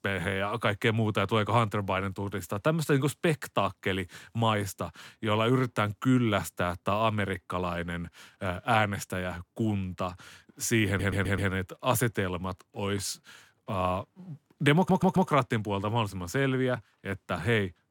ja kaikkea muuta ja tuleeko Hunter Biden tunnistaa Tämmöistä niin spektaakkelimaista, jolla yrittää kyllästää tämä amerikkalainen äänestäjäkunta siihen, että asetelmat olisi demokraattin uh, demokraattien puolelta mahdollisimman selviä, että hei,